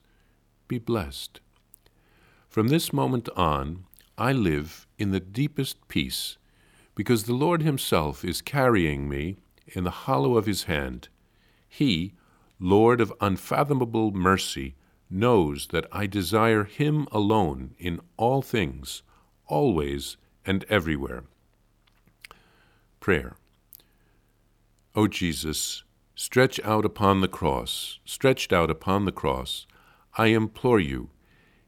be blessed. From this moment on, I live in the deepest peace because the Lord Himself is carrying me in the hollow of His hand. He, Lord of unfathomable mercy, knows that I desire Him alone in all things, always and everywhere. Prayer. O oh, Jesus, stretch out upon the cross, stretched out upon the cross, I implore you,